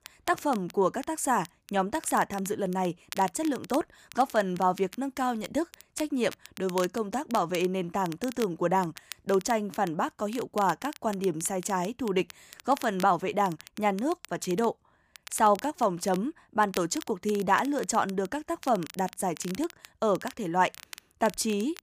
tác phẩm của các tác giả, nhóm tác giả tham dự lần này đạt chất lượng tốt, góp phần vào việc nâng cao nhận thức, trách nhiệm đối với công tác bảo vệ nền tảng tư tưởng của Đảng, đấu tranh phản bác có hiệu quả các quan điểm sai trái, thù địch, góp phần bảo vệ Đảng, nhà nước và chế độ. Sau các vòng chấm, ban tổ chức cuộc thi đã lựa chọn được các tác phẩm đạt giải chính thức ở các thể loại: tạp chí,